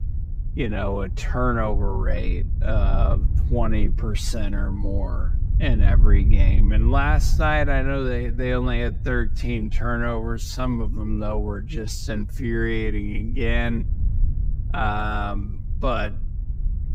you know, a turnover rate of 20% or more in every game. And last night I know they, they only had 13 turnovers, some of them though were just infuriating again um but